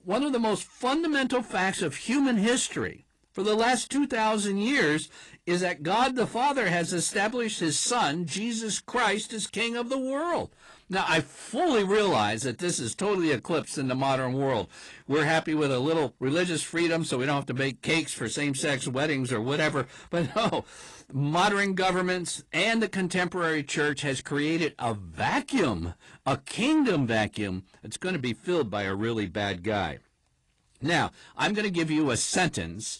one of the most fundamental facts of human history for the last 2,000 years is that God the Father has established his Son, Jesus Christ, as King of the world. Now I fully realize that this is totally eclipsed in the modern world. We're happy with a little religious freedom so we don't have to bake cakes for same-sex weddings or whatever, but no, oh, modern governments and the contemporary church has created a vacuum, a kingdom vacuum that's going to be filled by a really bad guy. Now, I'm going to give you a sentence